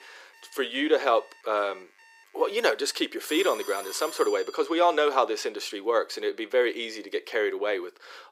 for you to help um, well you know just keep your feet on the ground in some sort of way because we all know how this industry works and it'd be very easy to get carried away with